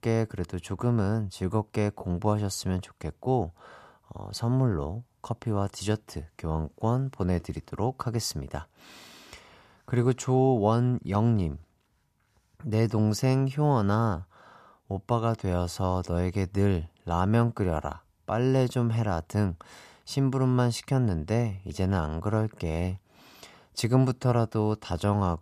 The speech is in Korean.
그래도 조금은 즐겁게 공부하셨으면 좋겠고, 어, 선물로 커피와 디저트 교환권 보내드리도록 하겠습니다. 그리고 조원영님, 내 동생 효원아, 오빠가 되어서 너에게 늘 라면 끓여라, 빨래 좀 해라 등, 심부름만 시켰는데 이제는 안 그럴게. 지금부터라도